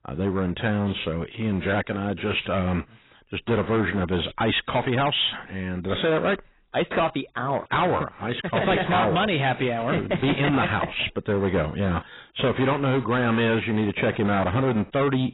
uh, they were in town, so he and Jack and I just um, just did a version of his Ice Coffee House. And did I say that right? Iced coffee hour. Hour, iced coffee It's like smart hour. money happy hour. Would be in the house, but there we go. Yeah. So if you don't know who Graham is, you need to check him out. 130